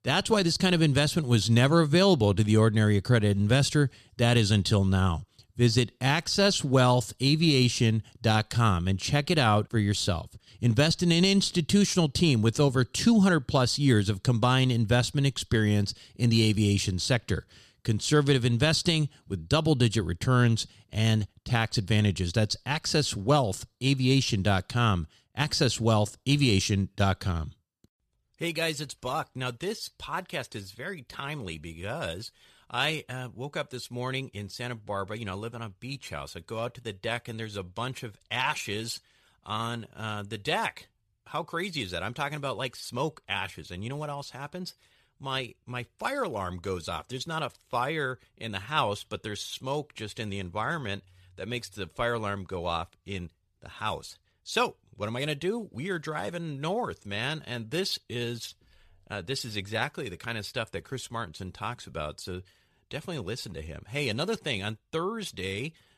That's why this kind of investment was never available to the ordinary accredited investor. That is until now. Visit accesswealthaviation.com and check it out for yourself. Invest in an institutional team with over 200 plus years of combined investment experience in the aviation sector. Conservative investing with double digit returns and tax advantages. That's accesswealthaviation.com. Accesswealthaviation.com. Hey guys, it's Buck. Now this podcast is very timely because I uh, woke up this morning in Santa Barbara. You know, I live in a beach house. I go out to the deck and there's a bunch of ashes on uh, the deck. How crazy is that? I'm talking about like smoke ashes. And you know what else happens? My, my fire alarm goes off. There's not a fire in the house, but there's smoke just in the environment that makes the fire alarm go off in the house. So. What am I gonna do? We are driving north, man, and this is uh, this is exactly the kind of stuff that Chris Martinson talks about. So definitely listen to him. Hey, another thing on Thursday